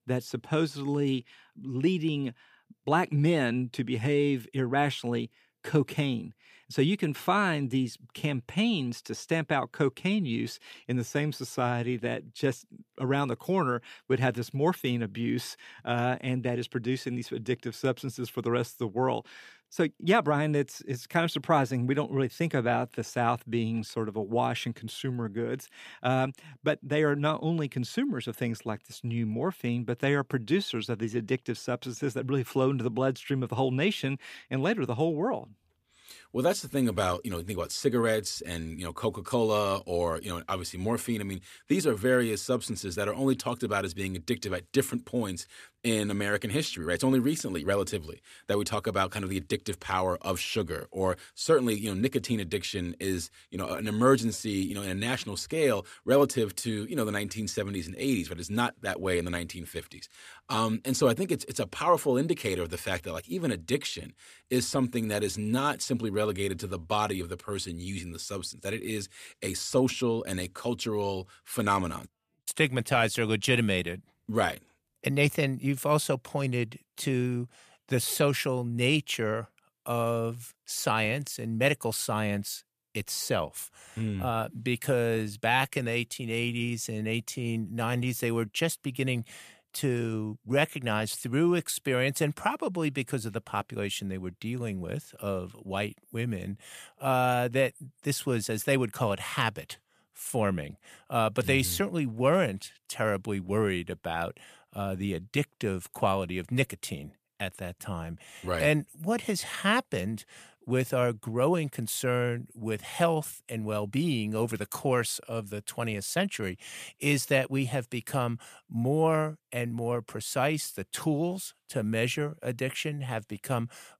that. Supposedly leading black men to behave irrationally, cocaine. So you can find these campaigns to stamp out cocaine use in the same society that just around the corner would have this morphine abuse uh, and that is producing these addictive substances for the rest of the world so yeah brian it's, it's kind of surprising we don't really think about the south being sort of a wash in consumer goods um, but they are not only consumers of things like this new morphine but they are producers of these addictive substances that really flow into the bloodstream of the whole nation and later the whole world well, that's the thing about you know think about cigarettes and you know Coca-Cola or you know obviously morphine. I mean, these are various substances that are only talked about as being addictive at different points in American history, right? It's only recently, relatively, that we talk about kind of the addictive power of sugar, or certainly you know nicotine addiction is you know an emergency you know in a national scale relative to you know the 1970s and 80s, but right? it's not that way in the 1950s. Um, and so I think it's it's a powerful indicator of the fact that like even addiction is something that is not simply relevant to the body of the person using the substance, that it is a social and a cultural phenomenon. Stigmatized or legitimated. Right. And Nathan, you've also pointed to the social nature of science and medical science itself. Mm. Uh, because back in the 1880s and 1890s, they were just beginning. To recognize through experience, and probably because of the population they were dealing with of white women, uh, that this was, as they would call it, habit forming. Uh, but mm-hmm. they certainly weren't terribly worried about uh, the addictive quality of nicotine at that time. Right. And what has happened with our growing concern with health and well-being over the course of the 20th century is that we have become more and more precise the tools to measure addiction have become